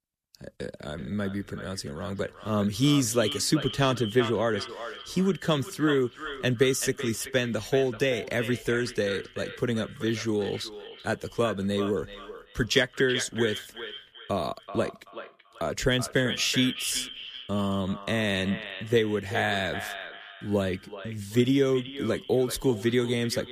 I might be pronouncing it wrong, but um, he's like a super talented visual artist. He would come through and basically spend the whole day every Thursday, like putting up visuals at the club. And they were projectors with uh, like uh, transparent sheets. Um, and they would have like video, like old school video games like